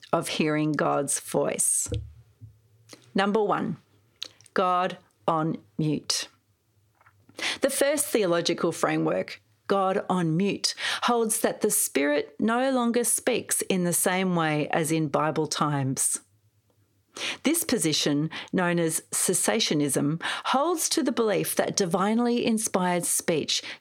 of hearing God's voice. Number one, God on mute. The first theological framework, God on mute, holds that the Spirit no longer speaks in the same way as in Bible times. This position, known as cessationism, holds to the belief that divinely inspired speech